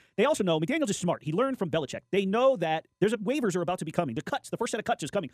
They also know McDaniel's is smart. He learned from Belichick. They know that there's a waivers are about to be coming. The cuts, the first set of cuts, is coming